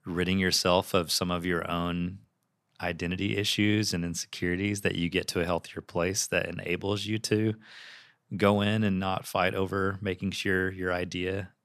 ridding yourself of some of your own identity issues and insecurities that you get to a healthier place that enables you to go in and not fight over making sure your idea